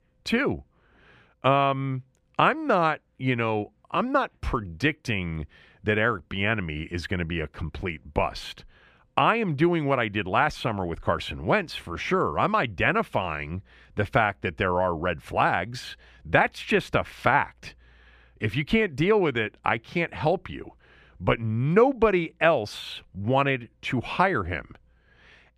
too. Um, I'm not, you know, I'm not predicting that Eric Bieniemy is going to be a complete bust. I am doing what I did last summer with Carson Wentz for sure. I'm identifying the fact that there are red flags. That's just a fact. If you can't deal with it, I can't help you. But nobody else wanted to hire him.